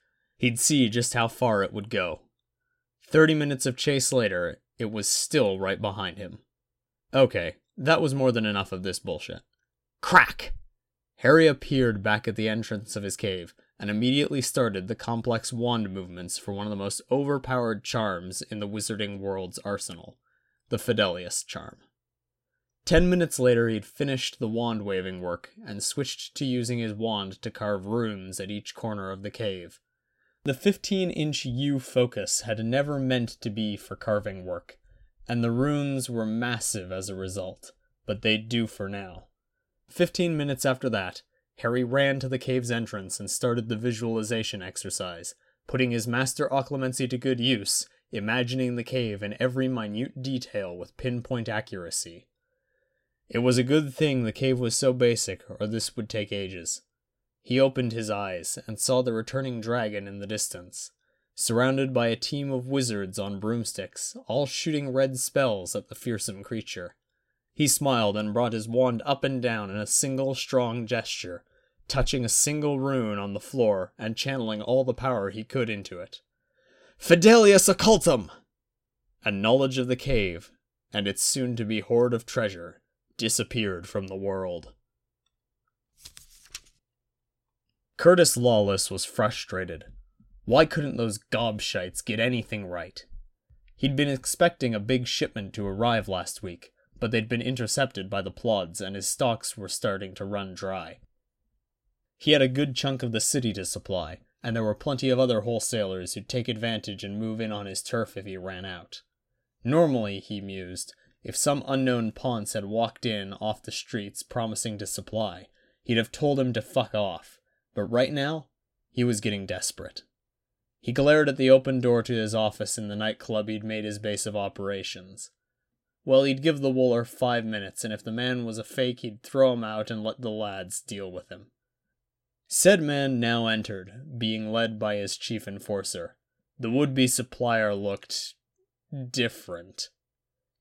He'd see just how far it would go. Thirty minutes of chase later, it was still right behind him. Okay, that was more than enough of this bullshit. Crack! Harry appeared back at the entrance of his cave, and immediately started the complex wand movements for one of the most overpowered charms in the Wizarding World's arsenal the Fidelius Charm. Ten minutes later, he'd finished the wand waving work and switched to using his wand to carve runes at each corner of the cave. The 15 inch U focus had never meant to be for carving work, and the runes were massive as a result, but they'd do for now fifteen minutes after that harry ran to the cave's entrance and started the visualization exercise putting his master occlumency to good use imagining the cave in every minute detail with pinpoint accuracy. it was a good thing the cave was so basic or this would take ages he opened his eyes and saw the returning dragon in the distance surrounded by a team of wizards on broomsticks all shooting red spells at the fearsome creature he smiled and brought his wand up and down in a single strong gesture touching a single rune on the floor and channeling all the power he could into it fidelius occultum a knowledge of the cave and its soon to be hoard of treasure disappeared from the world curtis lawless was frustrated why couldn't those gobshites get anything right he'd been expecting a big shipment to arrive last week but they'd been intercepted by the plods, and his stocks were starting to run dry. He had a good chunk of the city to supply, and there were plenty of other wholesalers who'd take advantage and move in on his turf if he ran out. Normally, he mused, if some unknown Ponce had walked in off the streets promising to supply, he'd have told him to fuck off. But right now, he was getting desperate. He glared at the open door to his office in the nightclub he'd made his base of operations. Well, he'd give the wooler five minutes, and if the man was a fake, he'd throw him out and let the lads deal with him. Said man now entered, being led by his chief enforcer. The would be supplier looked. different.